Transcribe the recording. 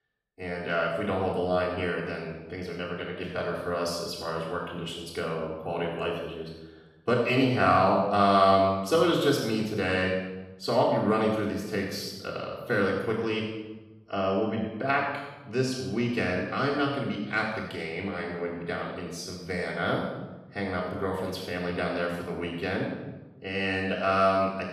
And uh, if we don't hold the line here, then things are never going to get better for us as far as work conditions go and quality of life issues. But, anyhow, um, so it is just me today. So I'll be running through these takes uh, fairly quickly. Uh, we'll be back this weekend. I'm not going to be at the game. I'm going to be down in Savannah, hanging out with a girlfriend's family down there for the weekend. And um, I